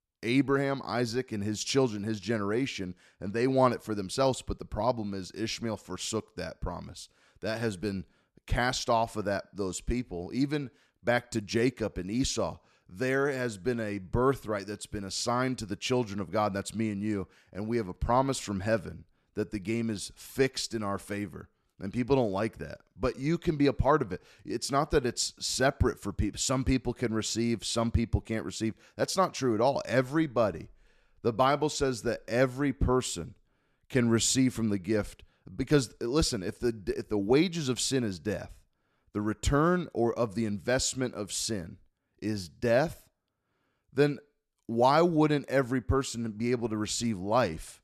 abraham isaac and his children his generation and they want it for themselves but the problem is ishmael forsook that promise that has been cast off of that those people even back to jacob and esau there has been a birthright that's been assigned to the children of god that's me and you and we have a promise from heaven that the game is fixed in our favor and people don't like that but you can be a part of it it's not that it's separate for people some people can receive some people can't receive that's not true at all everybody the bible says that every person can receive from the gift because listen if the if the wages of sin is death the return or of the investment of sin is death then why wouldn't every person be able to receive life